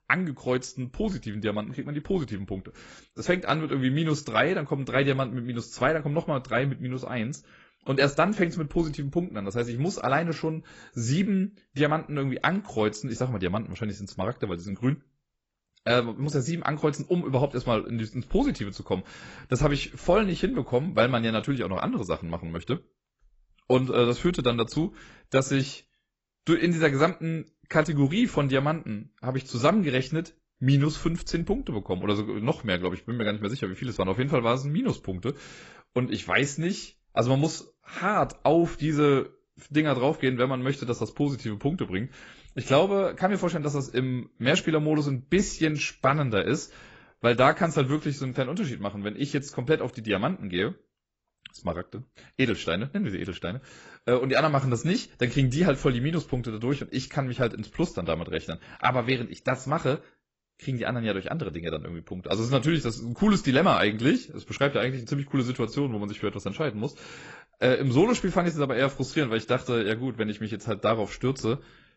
angekreuzten positiven Diamanten kriegt man die positiven Punkte. Das fängt an, mit irgendwie minus drei, dann kommen drei Diamanten mit minus 2, dann kommen nochmal drei mit minus 1. Und erst dann fängt es mit positiven Punkten an. Das heißt, ich muss alleine schon sieben Diamanten irgendwie ankreuzen. Ich sag mal Diamanten, wahrscheinlich sind Smaragde, weil die sind grün. Ich äh, muss ja sieben ankreuzen, um überhaupt erstmal ins Positive zu kommen. Das habe ich voll nicht hinbekommen, weil man ja natürlich auch noch andere Sachen machen möchte. Und äh, das führte dann dazu, dass ich in dieser gesamten Kategorie von Diamanten, habe ich zusammengerechnet, minus 15 Punkte bekommen. Oder so noch mehr, glaube ich. Ich bin mir gar nicht mehr sicher, wie viele es waren. Auf jeden Fall waren es ein Minuspunkte. Und ich weiß nicht. Also man muss hart auf diese Dinger drauf gehen, wenn man möchte, dass das positive Punkte bringt. Ich glaube, kann mir vorstellen, dass das im Mehrspielermodus ein bisschen spannender ist. Weil da kann es halt wirklich so einen kleinen Unterschied machen, wenn ich jetzt komplett auf die Diamanten gehe. Smaragde? Edelsteine, nennen wir sie Edelsteine. Und die anderen machen das nicht, dann kriegen die halt voll die Minuspunkte dadurch und ich kann mich halt ins Plus dann damit rechnen. Aber während ich das mache, kriegen die anderen ja durch andere Dinge dann irgendwie Punkte. Also es ist natürlich das ist ein cooles Dilemma eigentlich. Es beschreibt ja eigentlich eine ziemlich coole Situation, wo man sich für etwas entscheiden muss. Äh, Im Solospiel fand ich es aber eher frustrierend, weil ich dachte, ja gut, wenn ich mich jetzt halt darauf stürze,